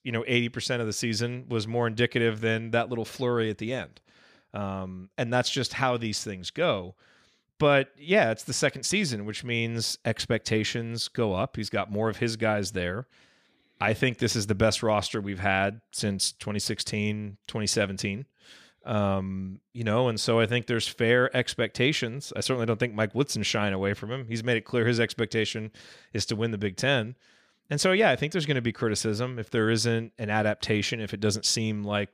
you know, 80% of the season was more indicative than that little flurry at the end. Um, and that's just how these things go. But yeah, it's the second season, which means expectations go up. He's got more of his guys there. I think this is the best roster we've had since 2016, 2017. Um, you know, and so I think there's fair expectations. I certainly don't think Mike Woodson shine away from him. He's made it clear his expectation is to win the big 10 and so yeah i think there's going to be criticism if there isn't an adaptation if it doesn't seem like